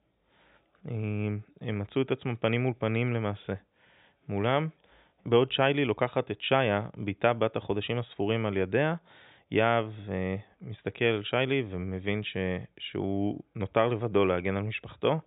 הם מצאו את עצמם פנים מול פנים למעשה. מולם, בעוד שיילי לוקחת את שיה, בתה בת החודשים הספורים על ידיה, יהב מסתכל על שיילי ומבין ש... שהוא נותר לבדו להגן על משפחתו,